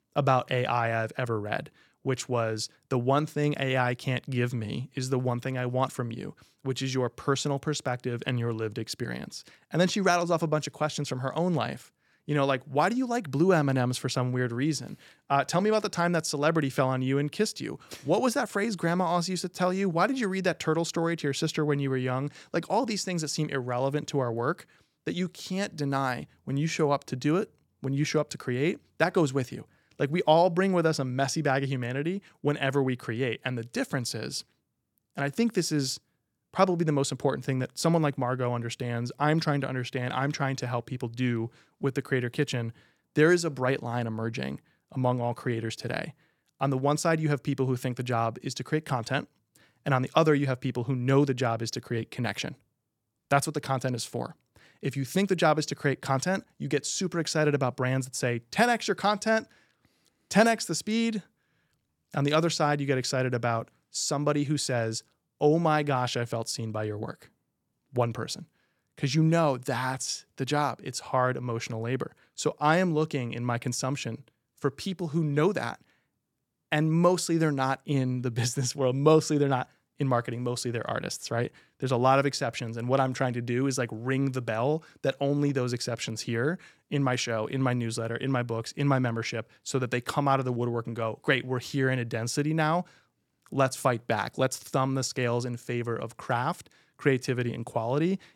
about ai i've ever read which was the one thing ai can't give me is the one thing i want from you which is your personal perspective and your lived experience and then she rattles off a bunch of questions from her own life you know like why do you like blue m&ms for some weird reason uh, tell me about the time that celebrity fell on you and kissed you what was that phrase grandma always used to tell you why did you read that turtle story to your sister when you were young like all these things that seem irrelevant to our work that you can't deny when you show up to do it when you show up to create that goes with you like, we all bring with us a messy bag of humanity whenever we create. And the difference is, and I think this is probably the most important thing that someone like Margot understands, I'm trying to understand, I'm trying to help people do with the Creator Kitchen. There is a bright line emerging among all creators today. On the one side, you have people who think the job is to create content. And on the other, you have people who know the job is to create connection. That's what the content is for. If you think the job is to create content, you get super excited about brands that say, 10X your content. 10x the speed. On the other side, you get excited about somebody who says, Oh my gosh, I felt seen by your work. One person. Because you know that's the job. It's hard emotional labor. So I am looking in my consumption for people who know that. And mostly they're not in the business world. Mostly they're not in marketing mostly they're artists right there's a lot of exceptions and what i'm trying to do is like ring the bell that only those exceptions here in my show in my newsletter in my books in my membership so that they come out of the woodwork and go great we're here in a density now let's fight back let's thumb the scales in favor of craft creativity and quality